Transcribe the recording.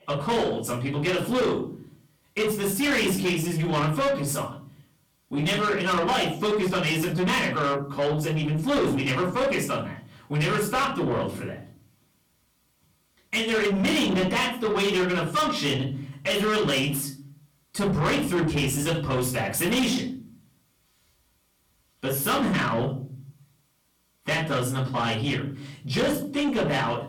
a cold, some people get a flu. It's the serious cases you want to focus on. We never in our life focused on asymptomatic or colds and even flus. We never focused on that. We never stopped the world for that. And they're admitting that that's the way they're going to function as it relates to breakthrough cases of post vaccination. But somehow, that doesn't apply here. Just think about